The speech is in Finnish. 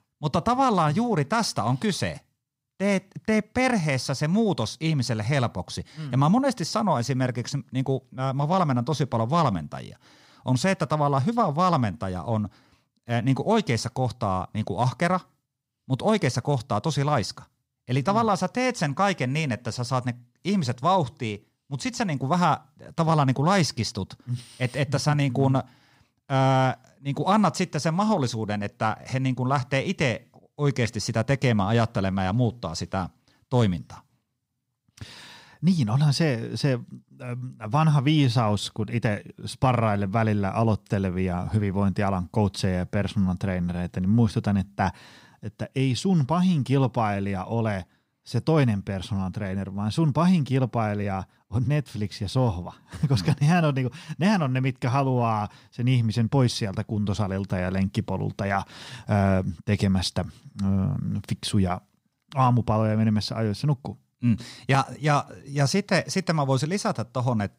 Mutta tavallaan juuri tästä on kyse. Tee, tee perheessä se muutos ihmiselle helpoksi. Ja mä monesti sanon esimerkiksi, niin kuin mä valmennan tosi paljon valmentajia. On se, että tavallaan hyvä valmentaja on ää, niin kuin oikeissa kohtaa niin kuin ahkera, mutta oikeissa kohtaa tosi laiska. Eli mm. tavallaan sä teet sen kaiken niin, että sä saat ne ihmiset vauhtiin, mutta sitten sä niin kuin vähän tavallaan niin kuin laiskistut. Mm. Et, että sä niin kuin, ää, niin kuin annat sitten sen mahdollisuuden, että he niin kuin lähtee itse oikeasti sitä tekemään, ajattelemaan ja muuttaa sitä toimintaa. Niin, onhan se... se. Vanha viisaus, kun itse sparraille välillä aloittelevia hyvinvointialan koutseja ja personal trainereita, niin muistutan, että, että ei sun pahin kilpailija ole se toinen personal trainer, vaan sun pahin kilpailija on Netflix ja sohva, koska nehän on, niin kuin, nehän on ne, mitkä haluaa sen ihmisen pois sieltä kuntosalilta ja lenkkipolulta ja äh, tekemästä äh, fiksuja aamupaloja menemässä ajoissa Nukkuu. Mm. Ja, ja, ja sitten, sitten, mä voisin lisätä tuohon,